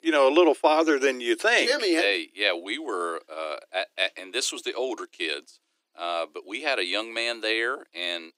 you know, a little farther than you think. Jimmy, hey, had- yeah, we were, uh, at, at, and this was the older kids, uh, but we had a young man there and,